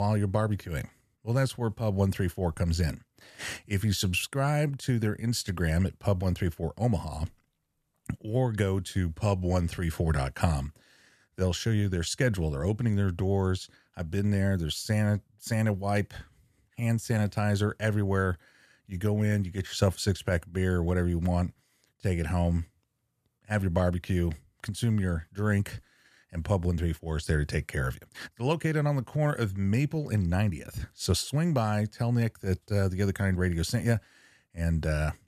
you're barbecuing. Well, that's where Pub 134 comes in. If you subscribe to their Instagram at Pub134Omaha or go to Pub134.com, They'll show you their schedule. They're opening their doors. I've been there. There's Santa, Santa Wipe, hand sanitizer everywhere. You go in, you get yourself a six pack of beer, whatever you want, take it home, have your barbecue, consume your drink, and Pub 134 is there to take care of you. They're located on the corner of Maple and 90th. So swing by, tell Nick that uh, The Other Kind Radio sent you, and uh,